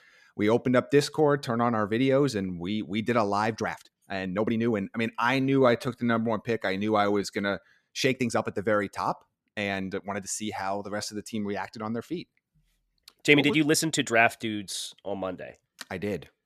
we opened up Discord, turned on our videos, and we we did a live draft. And nobody knew. And I mean, I knew I took the number one pick. I knew I was gonna shake things up at the very top, and wanted to see how the rest of the team reacted on their feet. Jamie, Forward. did you listen to Draft Dudes on Monday? I did.